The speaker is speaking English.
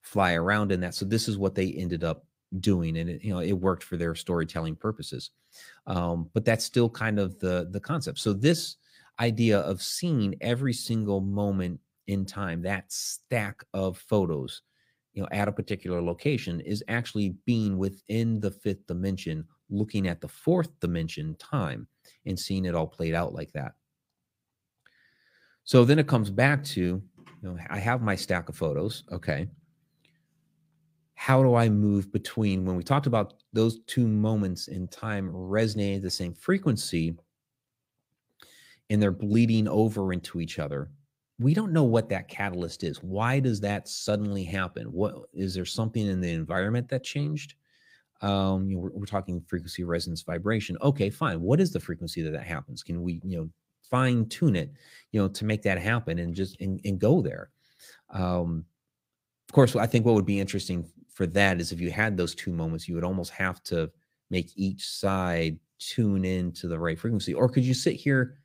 fly around in that so this is what they ended up doing and it, you know it worked for their storytelling purposes um but that's still kind of the the concept so this idea of seeing every single moment in time that stack of photos you know at a particular location is actually being within the fifth dimension looking at the fourth dimension time and seeing it all played out like that so then it comes back to you know i have my stack of photos okay how do i move between when we talked about those two moments in time resonate at the same frequency and they're bleeding over into each other we don't know what that catalyst is. Why does that suddenly happen? What is there something in the environment that changed? Um, you know, we're, we're talking frequency resonance vibration. Okay, fine. What is the frequency that that happens? Can we, you know, fine tune it, you know, to make that happen and just and, and go there? Um, of course, I think what would be interesting for that is if you had those two moments, you would almost have to make each side tune in to the right frequency, or could you sit here?